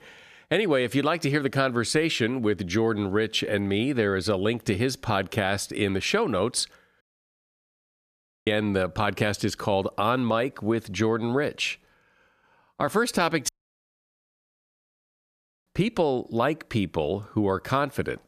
Anyway, if you'd like to hear the conversation with Jordan Rich and me, there is a link to his podcast in the show notes, Again, the podcast is called On Mike with Jordan Rich. Our first topic today People like people who are confident.